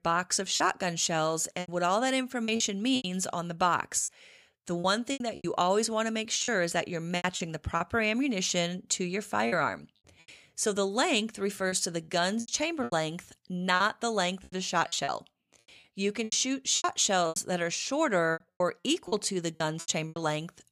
box of shotgun shells and what all that information means on the box. The one thing that you always want to make sure is that you're matching the proper ammunition to your firearm. So the length refers to the gun's chamber length, not the length of the shot shell. You can shoot shot shells that are shorter or equal to the gun's chamber length,